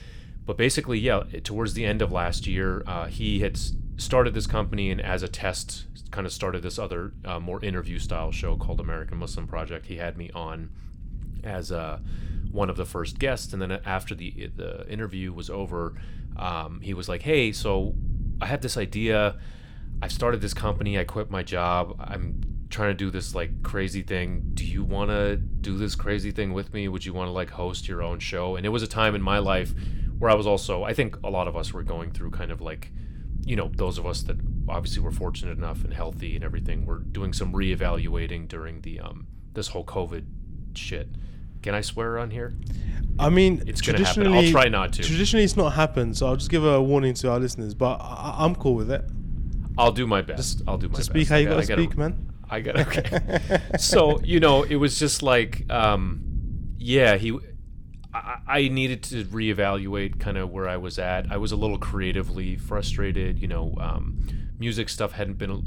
But basically, yeah, towards the end of last year, uh, he had started this company, and as a test, kind of started this other uh, more interview style show called American Muslim Project. He had me on as uh, one of the first guests, and then after the the interview was over, um, he was like, "Hey, so I have this idea. I've started this company. I quit my job. I'm." Trying to do this like crazy thing. Do you want to do this crazy thing with me? Would you want to like host your own show? And it was a time in my life where I was also, I think a lot of us were going through kind of like, you know, those of us that obviously were fortunate enough and healthy and everything we're doing some reevaluating during the, um, this whole COVID shit. Can I swear on here? I mean, it, it's going happen. I'll try not to. Traditionally, it's not happened. So I'll just give a warning to our listeners, but I- I'm cool with it. I'll do my best. Just, I'll do my speak best. Speak how you gotta, gotta speak, gotta, man. I got okay. so you know, it was just like, um, yeah, he. I, I needed to reevaluate kind of where I was at. I was a little creatively frustrated, you know. Um, music stuff hadn't been